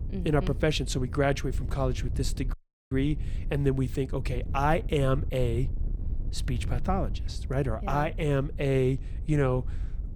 in our profession. So we graduate from college with this degree, and then we think, okay, I am a speech pathologist right or yeah. i am a you know